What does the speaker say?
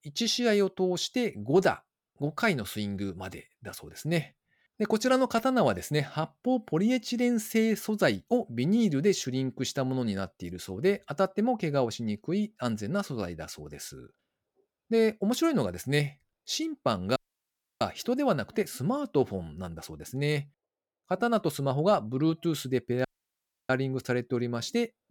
1試合を通して5打、5回のスイングまでだそうですねで。こちらの刀はですね、発泡ポリエチレン製素材をビニールでシュリンクしたものになっているそうで、当たっても怪我をしにくい安全な素材だそうです。で、面白いのがですね、審判が人ではなくてスマートフォンなんだそうですね。刀とスマホが Bluetooth でペアリングされておりまして